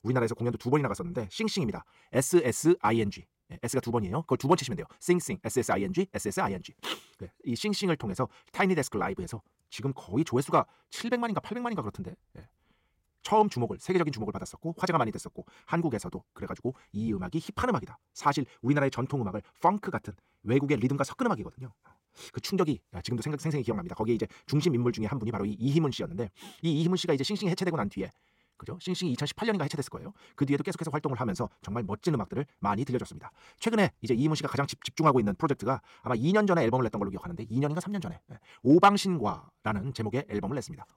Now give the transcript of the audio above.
우리나라에서 공연도 두 번이나 갔었는데, 싱싱입니다. ssing. 예, s가 두 번이에요. 그걸 두번 치시면 돼요. 싱싱, ssing, ssing. 이 싱싱을 통해서 타이니데스크 라이브에서 지금 거의 조회수가 700만인가 800만인가 그렇던데, 처음 주목을 세계적인 주목을 받았었고 화제가 많이 됐었고 한국에서도 그래가지고 이 음악이 힙한 음악이다. 사실 우리나라의 전통 음악을 펑크 같은 외국의 리듬과 섞은 음악이거든요. 그 충격이 지금도 생각 생생히 기억납니다. 거기에 이제 중심 인물 중에 한 분이 바로 이 이희문 씨였는데, 이 씨였는데 이희문 씨가 이제 싱싱히 해체되고 난 뒤에. 그죠 싱싱이 2018년인가 해체됐을 거예요 그 뒤에도 계속해서 활동을 하면서 정말 멋진 음악들을 많이 들려줬습니다 최근에 이제 이문씨가 가장 집중하고 있는 프로젝트가 아마 2년 전에 앨범을 냈던 걸로 기억하는데 2년인가 3년 전에 오방신과라는 제목의 앨범을 냈습니다